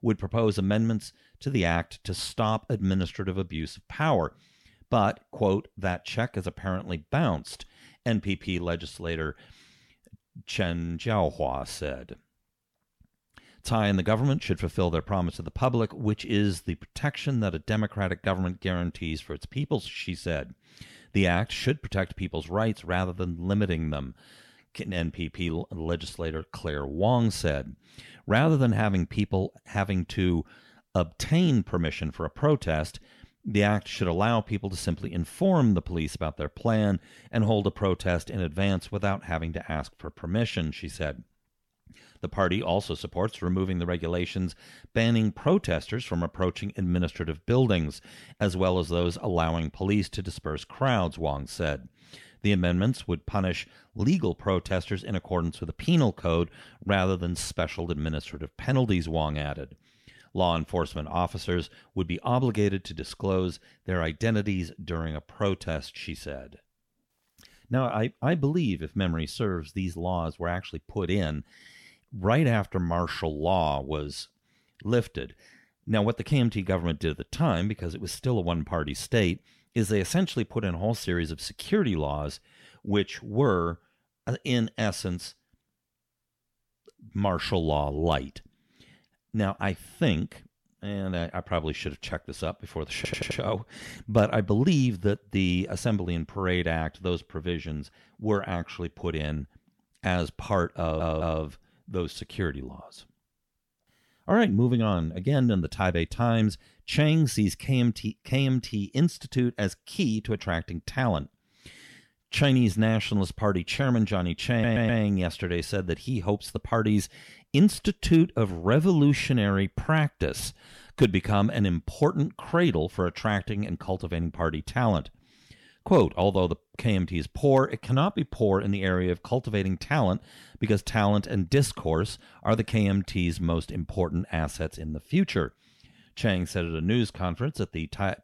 would propose amendments to the act to stop administrative abuse of power. But, quote, that check is apparently bounced. NPP legislator Chen Jiaohua said. Tsai and the government should fulfill their promise to the public, which is the protection that a democratic government guarantees for its people, she said. The act should protect people's rights rather than limiting them, NPP legislator Claire Wong said. Rather than having people having to obtain permission for a protest, the act should allow people to simply inform the police about their plan and hold a protest in advance without having to ask for permission, she said. The party also supports removing the regulations banning protesters from approaching administrative buildings, as well as those allowing police to disperse crowds, Wang said. The amendments would punish legal protesters in accordance with a penal code rather than special administrative penalties, Wang added. Law enforcement officers would be obligated to disclose their identities during a protest, she said. Now, I, I believe, if memory serves, these laws were actually put in right after martial law was lifted. Now, what the KMT government did at the time, because it was still a one party state, is they essentially put in a whole series of security laws which were, in essence, martial law light. Now, I think, and I, I probably should have checked this up before the show, but I believe that the Assembly and Parade Act, those provisions were actually put in as part of those security laws. All right, moving on again in the Taipei Times. Chang sees KMT, KMT Institute as key to attracting talent. Chinese Nationalist Party Chairman Johnny Chang yesterday said that he hopes the party's Institute of Revolutionary Practice could become an important cradle for attracting and cultivating party talent. Quote Although the KMT is poor, it cannot be poor in the area of cultivating talent because talent and discourse are the KMT's most important assets in the future. Chang said at a news conference at the